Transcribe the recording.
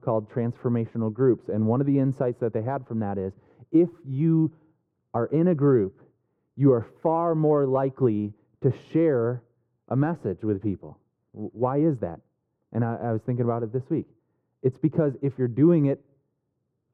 called Transformational Groups. And one of the insights that they had from that is if you are in a group, you are far more likely to share a message with people. W- why is that? And I, I was thinking about it this week. It's because if you're doing it